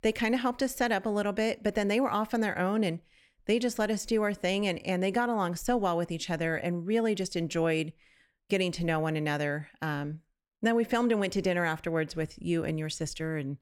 They kind of helped us set up a little bit, but then they were off on their own, and they just let us do our thing. and, and they got along so well with each other, and really just enjoyed getting to know one another. Um, then we filmed and went to dinner afterwards with you and your sister and